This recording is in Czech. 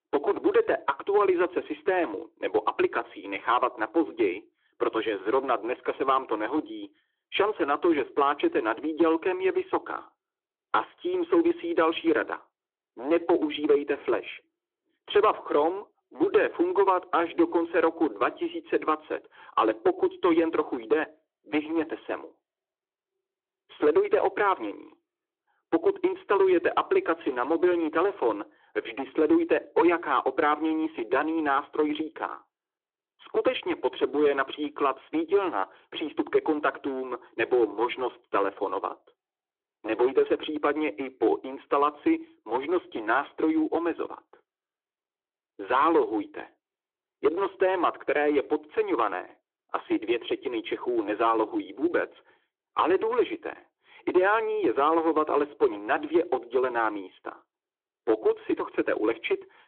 Pokud budete aktualizace systému nebo aplikací nechávat na později, protože zrovna dneska se vám to nehodí, šance na to, že spláčete nad výdělkem, je vysoká. A s tím souvisí další rada. Nepoužívejte Flash. Třeba v Chrome bude fungovat až do konce roku 2020, ale pokud to jen trochu jde, vyhněte se mu. Sledujte oprávnění. Pokud instalujete aplikaci na mobilní telefon, vždy sledujte, o jaká oprávnění si daný nástroj říká. Skutečně potřebuje například svítilna přístup ke kontaktům nebo možnost telefonovat? Nebojte se případně i po instalaci možnosti nástrojů omezovat. Zálohujte. Jedno z témat, které je podceňované, asi dvě třetiny Čechů nezálohují vůbec, ale důležité. Ideální je zálohovat alespoň na dvě oddělená místa. Pokud si to chcete ulehčit,